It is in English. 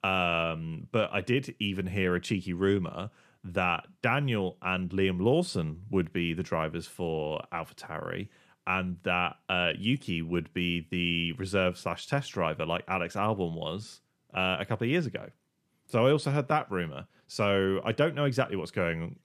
but I did even hear a cheeky rumour that Daniel and Liam Lawson would be the drivers for AlphaTauri and that uh, Yuki would be the reserve slash test driver like Alex Albon was uh, a couple of years ago. So I also heard that rumour. So I don't know exactly what's going,